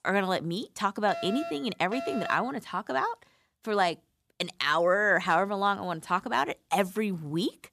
are gonna let me talk about anything and everything that i wanna talk about for like an hour or however long i wanna talk about it every week